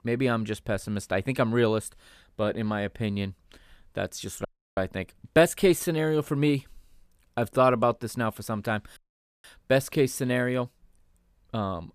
Maybe I'm just pessimist. I think I'm realist, but in my opinion, that's just what I think. Best case scenario for me, I've thought about this now for some time. Best case scenario um,